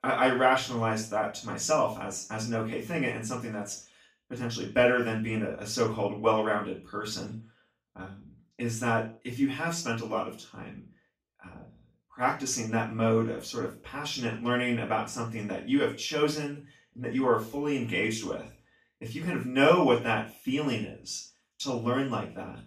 I, I rationalize that to myself as as an okay thing and something that's potentially better than being a, a so-called well-rounded person um, is that if you have spent a lot of time. Uh, Practicing that mode of sort of passionate learning about something that you have chosen and that you are fully engaged with, if you kind of know what that feeling is to learn like that,